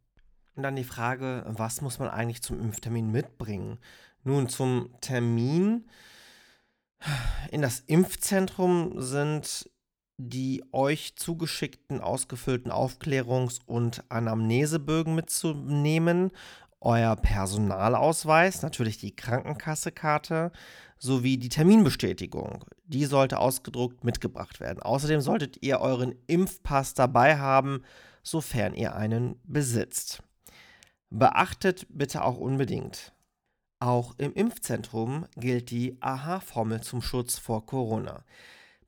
Und dann die Frage: Was muss man eigentlich zum Impftermin mitbringen? Nun zum Termin. In das Impfzentrum sind die euch zugeschickten ausgefüllten Aufklärungs- und Anamnesebögen mitzunehmen, euer Personalausweis, natürlich die Krankenkassekarte sowie die Terminbestätigung. Die sollte ausgedruckt mitgebracht werden. Außerdem solltet ihr euren Impfpass dabei haben, sofern ihr einen besitzt. Beachtet bitte auch unbedingt. Auch im Impfzentrum gilt die Aha-Formel zum Schutz vor Corona.